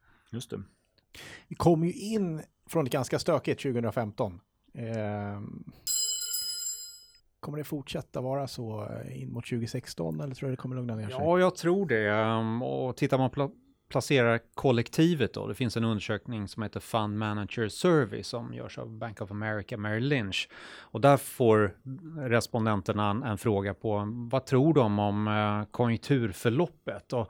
Just det. Vi kommer ju in från ett ganska stökigt 2015. Um, kommer det fortsätta vara så in mot 2016 eller tror du det kommer lugna ner sig? Ja, jag tror det. Um, och tittar man på placerar kollektivet då. Det finns en undersökning som heter Fund Manager Survey som görs av Bank of America, Merrill Lynch. Och där får respondenterna en, en fråga på vad tror de om eh, konjunkturförloppet? Och